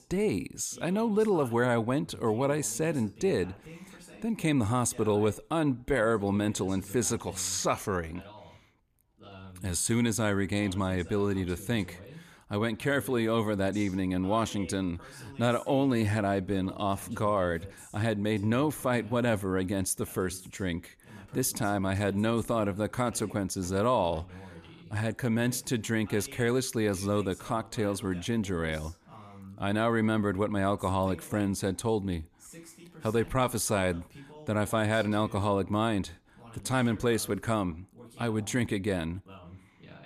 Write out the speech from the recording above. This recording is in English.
days. I know little of where I went or what I said and did. Then came the hospital with unbearable mental and physical suffering. As soon as I regained my ability to think, I went carefully over that evening in Washington. Not only had I been off guard, I had made no fight whatever against the first drink. This time I had no thought of the consequences at all i had commenced to drink as carelessly as though the cocktails were ginger ale i now remembered what my alcoholic friends had told me how they prophesied that if i had an alcoholic mind the time and place would come i would drink again